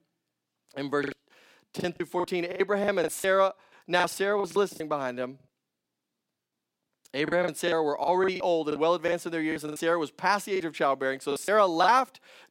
in verse 10 through 14. Abraham and Sarah, now Sarah was listening behind him. Abraham and Sarah were already old and well advanced in their years, and Sarah was past the age of childbearing. So Sarah laughed